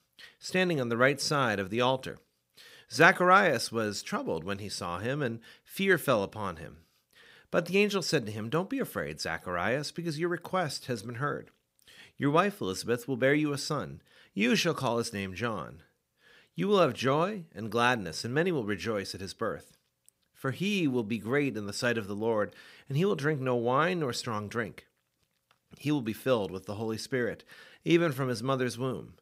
standing on the right side of the altar. Zacharias was troubled when he saw him, and fear fell upon him. But the angel said to him, Don't be afraid, Zacharias, because your request has been heard. Your wife, Elizabeth, will bear you a son. You shall call his name John. You will have joy and gladness, and many will rejoice at his birth. For he will be great in the sight of the Lord, and he will drink no wine nor strong drink. He will be filled with the Holy Spirit, even from his mother's womb.